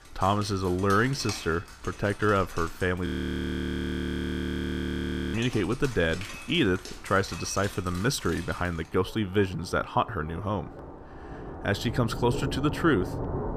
thomas's alluring sister protector of her family's communicate with the dead edith tries to decipher the mystery behind the ghostly visions that haunt her new home. As she comes closer to the truth,